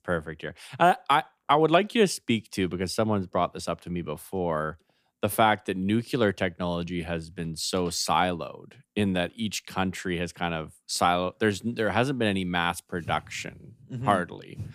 perfect here. Uh, I I would like you to speak to because someone's brought this up to me before the fact that nuclear technology has been so siloed in that each country has kind of siloed there's there hasn't been any mass production mm-hmm. hardly